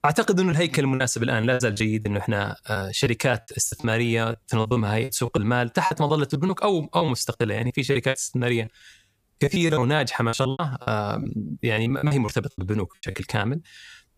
اعتقد انه الهيكل المناسب الان لا زال جيد انه احنا شركات استثماريه تنظمها هيئه سوق المال تحت مظله البنوك او او مستقله يعني في شركات استثماريه كثيره وناجحه ما شاء الله يعني ما هي مرتبطه بالبنوك بشكل كامل